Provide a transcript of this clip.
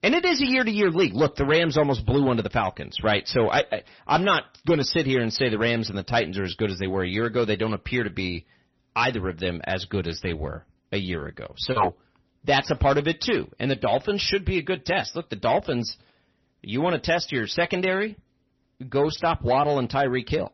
And it is a year to year league. Look, the Rams almost blew under the Falcons, right? So I, I I'm not gonna sit here and say the Rams and the Titans are as good as they were a year ago. They don't appear to be either of them as good as they were a year ago. So that's a part of it too. And the Dolphins should be a good test. Look, the Dolphins, you wanna test your secondary, go stop Waddle and Tyreek Hill.